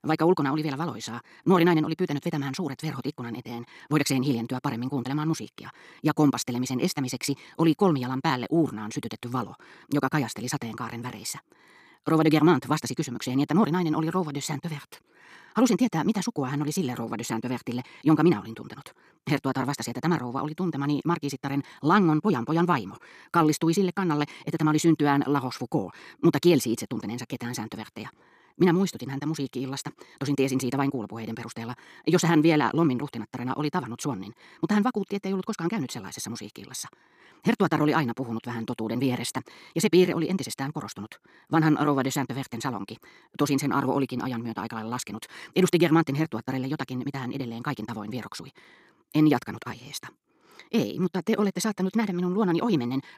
Vaikka ulkona oli vielä valoisaa, nuori nainen oli pyytänyt vetämään suuret verhot ikkunan eteen, voidakseen hiljentyä paremmin kuuntelemaan musiikkia. Ja kompastelemisen estämiseksi oli kolmijalan päälle uurnaan sytytetty valo, joka kajasteli sateenkaaren väreissä. Rouva de Germant vastasi kysymykseen, että nuori nainen oli Rouva de vert Halusin tietää, mitä sukua hän oli sille Rouva de vertille jonka minä olin tuntenut. Hertuatar vastasi, että tämä rouva oli tuntemani Markisittaren Langon pojanpojan pojan vaimo. Kallistui sille kannalle, että tämä oli syntyään La mutta kielsi itse tunteneensa ketään sääntövertejä. Minä muistutin häntä musiikkiillasta, tosin tiesin siitä vain kuulopuheiden perusteella, jossa hän vielä lommin ruhtinattarena oli tavannut suonnin, mutta hän vakuutti, että ei ollut koskaan käynyt sellaisessa musiikkiillassa. Hertuatar oli aina puhunut vähän totuuden vierestä, ja se piirre oli entisestään korostunut. Vanhan Rova de Sainte-Verten salonki, Tosin sen arvo olikin ajan myötä aika lailla laskenut. Edusti Germantin herttuattarelle jotakin, mitä hän edelleen kaikin tavoin vieroksui. En jatkanut aiheesta. Ei, mutta te olette saattanut nähdä minun luonani ohimennen,